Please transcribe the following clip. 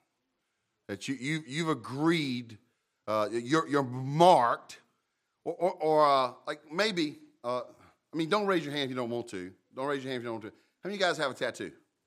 that you, you, you've you agreed, uh, you're, you're marked, or, or, or uh, like maybe, uh, I mean, don't raise your hand if you don't want to. Don't raise your hand if you don't want to. How many of you guys have a tattoo?